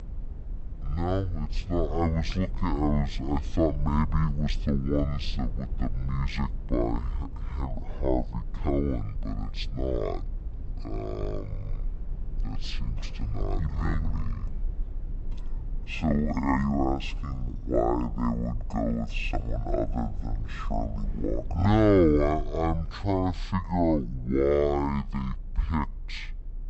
No, it's not. I was looking. I was. I thought maybe it was the ones that with the music by H- Harvey Cohen, but it's not. Um, that seems to not you have mean, any. So, are you asking why they would go with someone other than Shirley Walker? No, I, I'm trying to figure out why they picked.